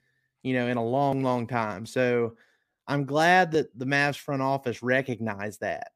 you know, in a long, long time. So I'm glad that the Mavs front office recognized that.